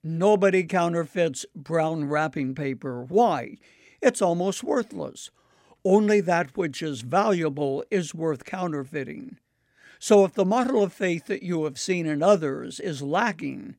nobody counterfeits brown wrapping paper. Why? It's almost worthless. Only that which is valuable is worth counterfeiting. So if the model of faith that you have seen in others is lacking,